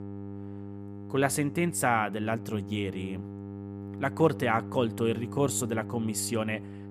Con la sentenza dell'altro ieri, la Corte ha accolto il ricorso della Commissione